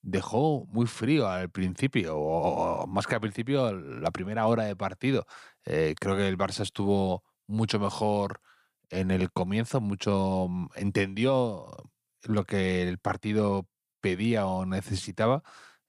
dejó muy frío al principio, o más que al principio, la primera hora de partido. Eh, creo que el Barça estuvo mucho mejor en el comienzo, mucho, entendió lo que el partido pedía o necesitaba,